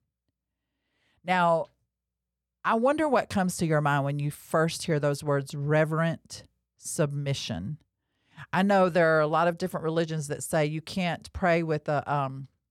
Now, I wonder what comes to your mind when you first hear those words reverent submission. I know there are a lot of different religions that say you can't pray with a um